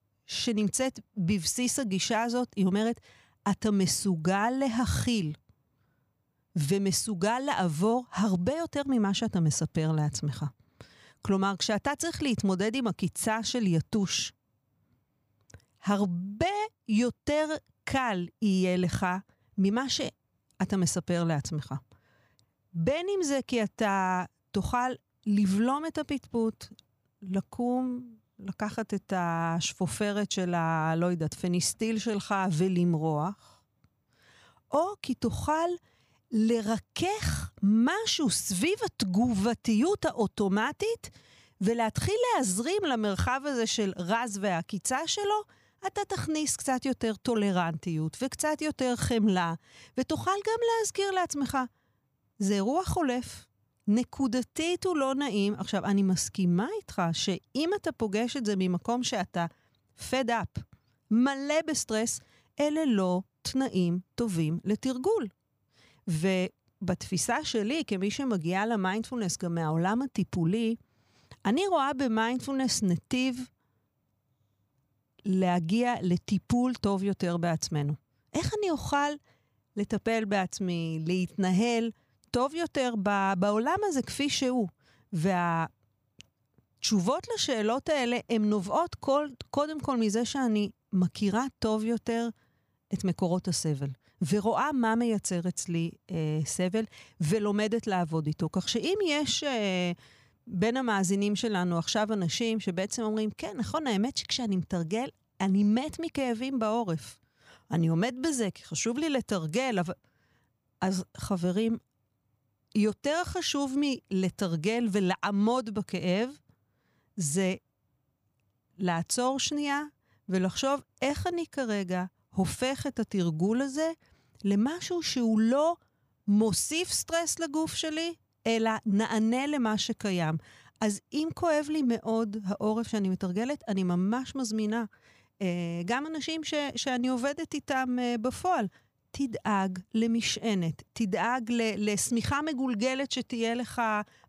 שנמצאת בבסיס הגישה הזאת, היא אומרת, אתה מסוגל להכיל ומסוגל לעבור הרבה יותר ממה שאתה מספר לעצמך. כלומר, כשאתה צריך להתמודד עם עקיצה של יתוש, הרבה יותר קל יהיה לך ממה שאתה מספר לעצמך. בין אם זה כי אתה תוכל לבלום את הפטפוט, לקום, לקחת את השפופרת של ה... לא יודעת, פניסטיל שלך ולמרוח, או כי תוכל לרכך משהו סביב התגובתיות האוטומטית ולהתחיל להזרים למרחב הזה של רז והעקיצה שלו, אתה תכניס קצת יותר טולרנטיות וקצת יותר חמלה, ותוכל גם להזכיר לעצמך, זה אירוע חולף. נקודתית הוא לא נעים. עכשיו, אני מסכימה איתך שאם אתה פוגש את זה ממקום שאתה fed up, מלא בסטרס, אלה לא תנאים טובים לתרגול. ובתפיסה שלי, כמי שמגיעה למיינדפולנס גם מהעולם הטיפולי, אני רואה במיינדפולנס נתיב להגיע לטיפול טוב יותר בעצמנו. איך אני אוכל לטפל בעצמי, להתנהל? טוב יותר בעולם הזה כפי שהוא. והתשובות לשאלות האלה, הן נובעות כל, קודם כל מזה שאני מכירה טוב יותר את מקורות הסבל, ורואה מה מייצר אצלי אה, סבל, ולומדת לעבוד איתו. כך שאם יש אה, בין המאזינים שלנו עכשיו אנשים שבעצם אומרים, כן, נכון, האמת שכשאני מתרגל, אני מת מכאבים בעורף. אני עומד בזה כי חשוב לי לתרגל, אבל... אז חברים, יותר חשוב מלתרגל ולעמוד בכאב, זה לעצור שנייה ולחשוב איך אני כרגע הופך את התרגול הזה למשהו שהוא לא מוסיף סטרס לגוף שלי, אלא נענה למה שקיים. אז אם כואב לי מאוד העורף שאני מתרגלת, אני ממש מזמינה גם אנשים ש- שאני עובדת איתם בפועל. תדאג למשענת, תדאג לשמיכה מגולגלת שתהיה לך